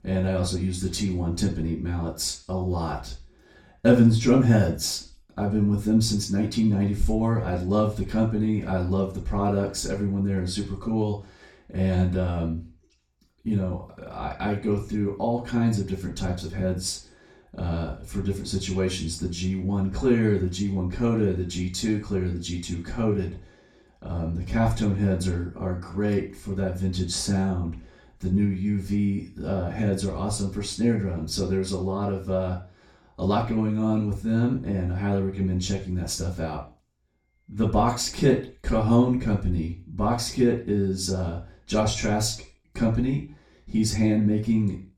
And I also use the T1 Timpani mallets a lot. Evans drumheads. I've been with them since 1994. I love the company. I love the products. Everyone there is super cool. And um, you know, I, I go through all kinds of different types of heads uh, for different situations. The G1 clear, the G1 coda, the G2 clear, the G2 coated. Um, the caftone heads are, are great for that vintage sound. The new UV, uh, heads are awesome for snare drums. So there's a lot of, uh, a lot going on with them and I highly recommend checking that stuff out. The Box Kit Cajon Company. Box Kit is, uh, Josh Trask Company. He's hand making